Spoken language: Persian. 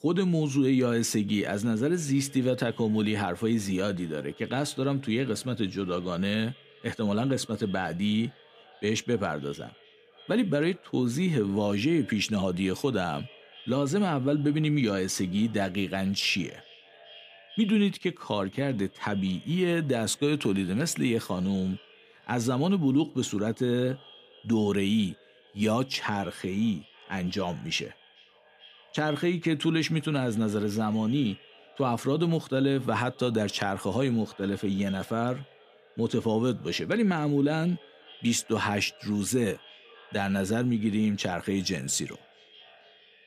موضوع یاسگی از نظر زیستی و تکاملی حرفای زیادی داره که قصد دارم توی قسمت جداگانه احتمالا قسمت بعدی بهش بپردازم ولی برای توضیح واژه پیشنهادی خودم لازم اول ببینیم یایسگی دقیقا چیه؟ میدونید که کارکرد طبیعی دستگاه تولید مثل یه خانوم از زمان بلوغ به صورت دوره‌ای یا چرخه‌ای انجام میشه. چرخه‌ای که طولش میتونه از نظر زمانی تو افراد مختلف و حتی در چرخه های مختلف یه نفر متفاوت باشه ولی معمولاً 28 روزه در نظر میگیریم چرخه جنسی رو